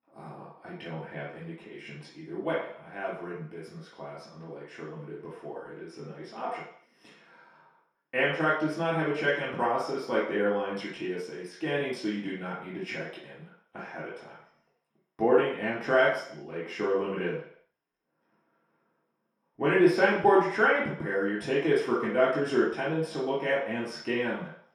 uh, I don't have indications either way. I have ridden business class on the Lakeshore Limited before. It is a nice option. Amtrak does not have a check in process like the Airlines or TSA scanning, so you do not need to check in ahead of time. Boarding Amtrak's Lakeshore Limited. When it is time to board your train, prepare your tickets for conductors or attendants to look at and scan.